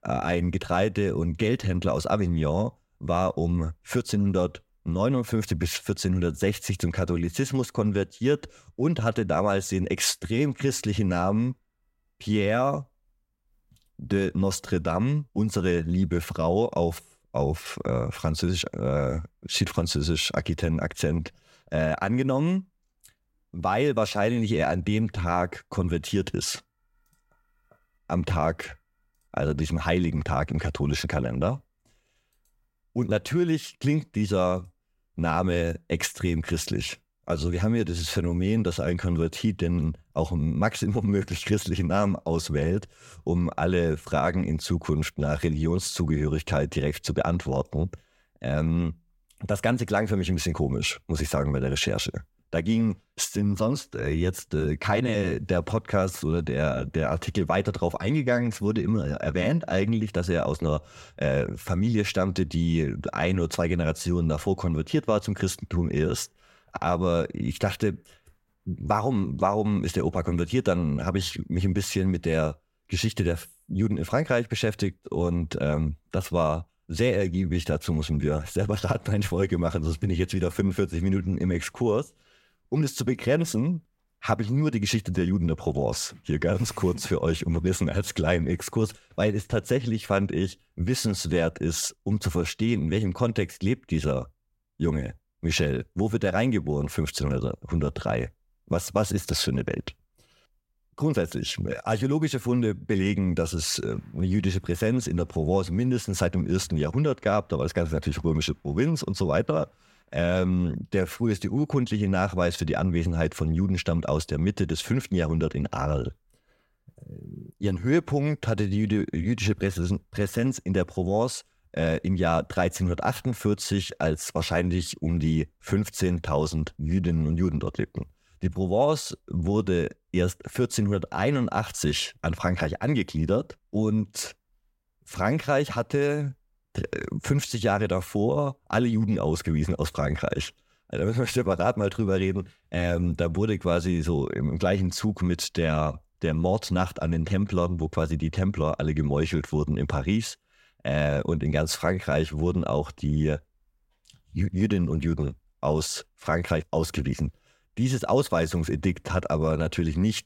ein Getreide- und Geldhändler aus Avignon, war um 1459 bis 1460 zum Katholizismus konvertiert und hatte damals den extrem christlichen Namen Pierre de Notre Dame, unsere liebe Frau, auf, auf äh, südfranzösisch äh, aquitaine akzent äh, angenommen weil wahrscheinlich er an dem tag konvertiert ist am tag also diesem heiligen tag im katholischen kalender und natürlich klingt dieser name extrem christlich also wir haben ja dieses phänomen dass ein konvertit den auch im maximum möglich christlichen namen auswählt um alle fragen in zukunft nach religionszugehörigkeit direkt zu beantworten ähm, das ganze klang für mich ein bisschen komisch muss ich sagen bei der recherche da ging es sonst äh, jetzt äh, keine der Podcasts oder der, der Artikel weiter drauf eingegangen. Es wurde immer erwähnt eigentlich, dass er aus einer äh, Familie stammte, die ein oder zwei Generationen davor konvertiert war zum Christentum erst. Aber ich dachte, warum, warum ist der Opa konvertiert? Dann habe ich mich ein bisschen mit der Geschichte der F- Juden in Frankreich beschäftigt. Und ähm, das war sehr ergiebig. Dazu müssen wir selber starten. Folge machen. Sonst bin ich jetzt wieder 45 Minuten im Exkurs. Um das zu begrenzen, habe ich nur die Geschichte der Juden der Provence hier ganz kurz für euch umrissen als kleinen Exkurs, weil es tatsächlich, fand ich, wissenswert ist, um zu verstehen, in welchem Kontext lebt dieser junge Michel. Wo wird er reingeboren? 1503. Was, was ist das für eine Welt? Grundsätzlich. Archäologische Funde belegen, dass es eine jüdische Präsenz in der Provence mindestens seit dem ersten Jahrhundert gab. Da war das Ganze natürlich römische Provinz und so weiter. Ähm, der früheste urkundliche Nachweis für die Anwesenheit von Juden stammt aus der Mitte des 5. Jahrhunderts in Arles. Ihren Höhepunkt hatte die jüdische Präsenz in der Provence äh, im Jahr 1348, als wahrscheinlich um die 15.000 Jüdinnen und Juden dort lebten. Die Provence wurde erst 1481 an Frankreich angegliedert und Frankreich hatte. 50 Jahre davor alle Juden ausgewiesen aus Frankreich. Also da müssen wir separat mal drüber reden. Ähm, da wurde quasi so im gleichen Zug mit der, der Mordnacht an den Templern, wo quasi die Templer alle gemeuchelt wurden in Paris äh, und in ganz Frankreich wurden auch die Jüdinnen und Juden aus Frankreich ausgewiesen. Dieses Ausweisungsedikt hat aber natürlich